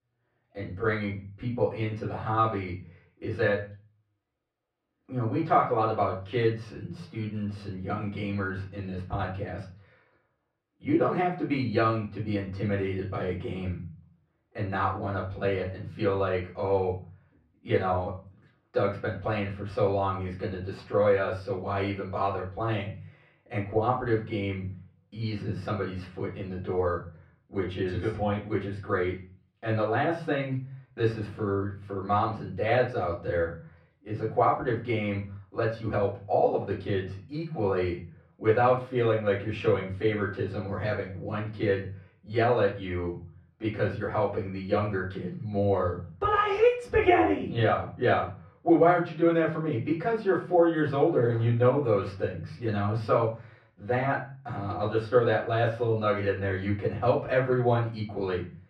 and bringing people into the hobby is that you know we talk a lot about kids and students and young gamers in this podcast. You don't have to be young to be intimidated by a game and not want to play it and feel like, oh, you know, Doug's been playing for so long, he's gonna destroy us, so why even bother playing? And cooperative game eases somebody's foot in the door, which is That's a good point. Which is great. And the last thing, this is for, for moms and dads out there, is a cooperative game lets you help all of the kids equally. Without feeling like you're showing favoritism or having one kid yell at you because you're helping the younger kid more. But I hate spaghetti. Yeah, yeah. Well, why aren't you doing that for me? Because you're four years older and you know those things, you know? So that, uh, I'll just throw that last little nugget in there. You can help everyone equally,